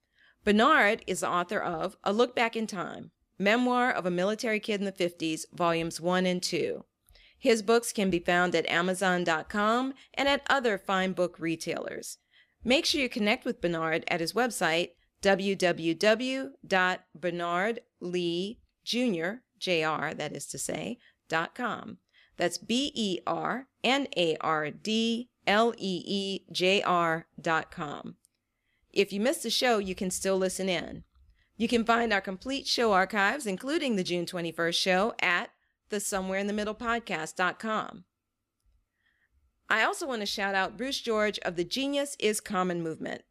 bernard is the author of a look back in time memoir of a military kid in the 50s volumes one and two his books can be found at amazon.com and at other fine book retailers make sure you connect with bernard at his website www.bernardleejr.com JR, that is to say, dot com. That's B E R N A R D L E E J R dot com. If you missed the show, you can still listen in. You can find our complete show archives, including the June twenty first show, at the Somewhere in the Middle Podcast dot com. I also want to shout out Bruce George of the Genius is Common movement,